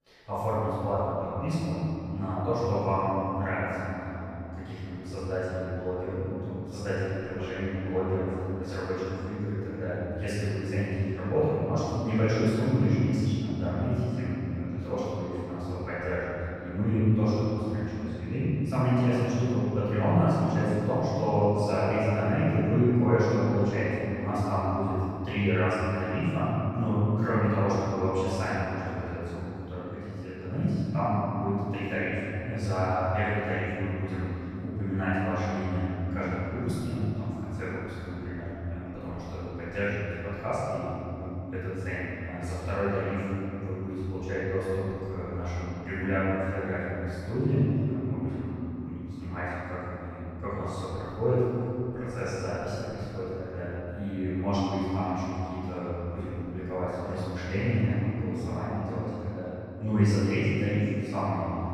оформить платную подписку на то, что вам нравится, на каких-нибудь создателей блогер, ну, там, создателей приложений, блогеров, там, разработчиков игр и так далее. Если вы цените их работу, вы можете небольшую сумму ежемесячно донатить этим для того, чтобы их финансово поддерживать. И мы тоже такую страничку завели. Самая интересная штука Патреона заключается в том, что за эти донейты вы кое-что получаете. У нас там будет Три разных тарифа. Ну, кроме того, что вы вообще сами можете указать сумму, которую хотите донейтить, там будет три тарифа. За первый тариф мы будем упоминать ваше имя в каждом выпуске там в конце выпуска, например, потому что вы поддерживаете подкаст и мы это ценим. За второй тариф вы будете получать доступ к нашим регулярным фотографиям из студии. Мы будем ну, снимать, как, мы, как у нас все проходит, как процесс записи происходит и так далее. И, может быть, там еще какие-то будем публиковать размышления, там, голосования делать и так далее. Ну и за третий тариф самый